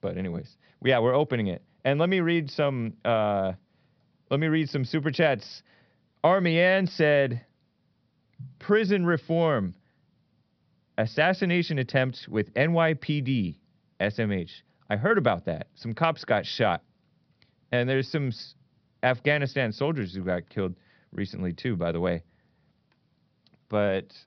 but anyways yeah we're opening it and let me read some uh, let me read some super chats army Ann said prison reform assassination attempt with nypd smh i heard about that some cops got shot and there's some s- afghanistan soldiers who got killed recently too by the way but